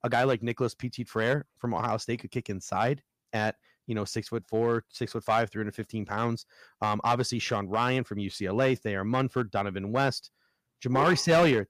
a guy like nicholas petit frere from ohio state could kick inside at you know six foot four six foot five 315 pounds um obviously sean ryan from ucla thayer munford donovan west jamari yeah. salyer